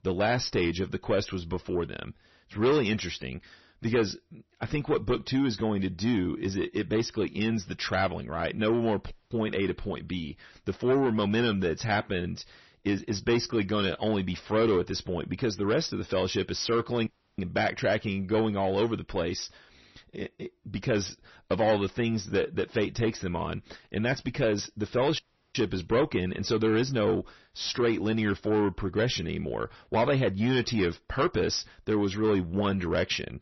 The last stage of the quest was before them." It's really interesting because I think what Book Two is going to do is it it basically ends the traveling, right? No more point A to point B. The forward momentum that's happened. Is basically going to only be Frodo at this point because the rest of the fellowship is circling and backtracking and going all over the place because of all the things that that fate takes them on and that's because the fellowship is broken and so there is no straight linear forward progression anymore while they had unity of purpose there was really one direction